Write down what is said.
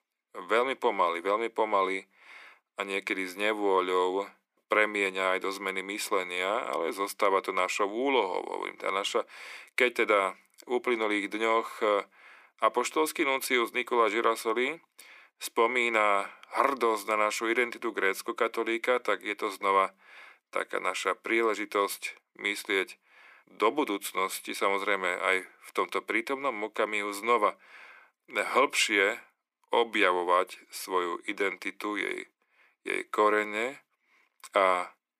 veľmi pomaly, veľmi pomaly a niekedy s nevôľou premienia aj do zmeny myslenia, ale zostáva to našou úlohou. Vôvim, tá naša, keď teda v uplynulých dňoch apoštolský nuncius Nikola Žirasoli spomína hrdosť na našu identitu grécko-katolíka, tak je to znova taká naša príležitosť myslieť do budúcnosti, samozrejme aj v tomto prítomnom okamihu, znova hĺbšie objavovať svoju identitu, jej, jej korene a